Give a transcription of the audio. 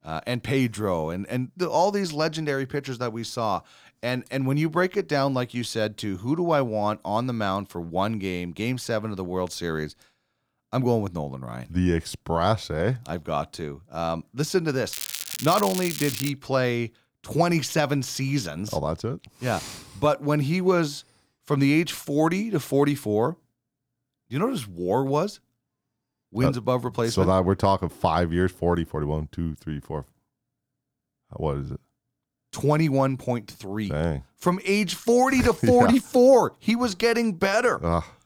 and Pedro and, and the, all these legendary pitchers that we saw. And, and when you break it down, like you said, to who do I want on the mound for one game, game seven of the World Series, I'm going with Nolan Ryan. The express, eh? I've got to. Um, listen to this. Not only did he play 27 seasons. Oh, that's it? Yeah. But when he was from the age 40 to 44, do you know what his war was? wins above replacement. So now we're talking 5 years 40-41 2 3 4 What is it? 21.3. Dang. From age 40 to 44, yeah. he was getting better. Ugh.